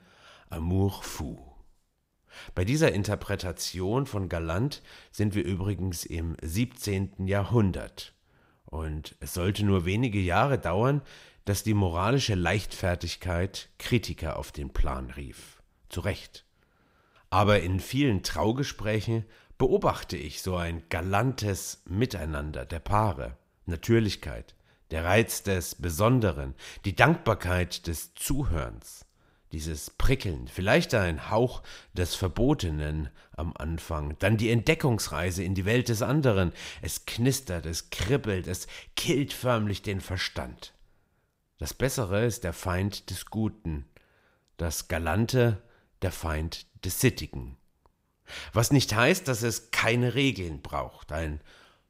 Amour fou. Bei dieser Interpretation von Galant sind wir übrigens im 17. Jahrhundert. Und es sollte nur wenige Jahre dauern, dass die moralische Leichtfertigkeit Kritiker auf den Plan rief. Zu Recht. Aber in vielen Traugesprächen beobachte ich so ein galantes Miteinander der Paare. Natürlichkeit, der Reiz des Besonderen, die Dankbarkeit des Zuhörens, dieses Prickeln, vielleicht ein Hauch des Verbotenen am Anfang, dann die Entdeckungsreise in die Welt des anderen. Es knistert, es kribbelt, es killt förmlich den Verstand. Das bessere ist der Feind des guten. Das galante der Feind des sittigen. Was nicht heißt, dass es keine Regeln braucht. Ein